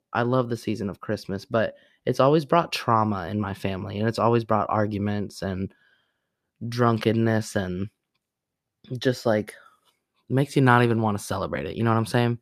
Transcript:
I love the season of Christmas, but it's always brought trauma in my family, and it's always brought arguments and drunkenness, and just like makes you not even want to celebrate it. You know what I'm saying?